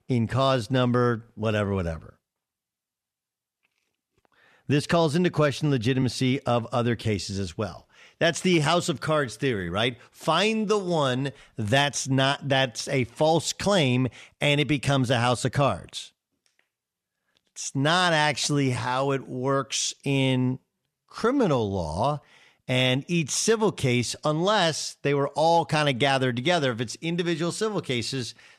in cause number whatever whatever this calls into question legitimacy of other cases as well that's the house of cards theory right find the one that's not that's a false claim and it becomes a house of cards it's not actually how it works in criminal law and each civil case unless they were all kind of gathered together if it's individual civil cases